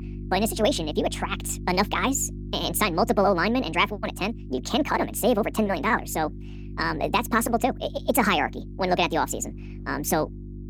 But in a situation, if you attract enough guys and sign multiple O linemen and draft one at 10, you can cut them and save over $10 million. So, um that's possible too. It, it's a hierarchy when looking at the off season. Um so